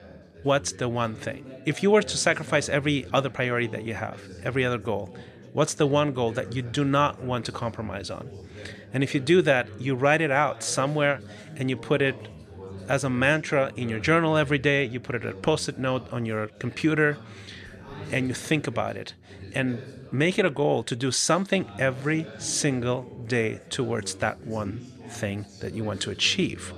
what's the one thing. If you were to sacrifice every other priority that you have, every other goal, what's the one goal that you do not want to compromise on? And if you do that, you write it out somewhere, and you put it as a mantra in your journal every day. You put it as a post-it note on your computer, and you think about it. and make it a goal to do something every single day towards that one thing that you want to achieve